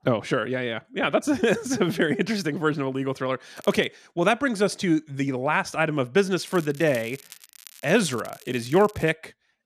oh sure yeah yeah yeah that's a, that's a very interesting version of a legal thriller okay well that brings us to the last item of business for the day Ezra it is your pick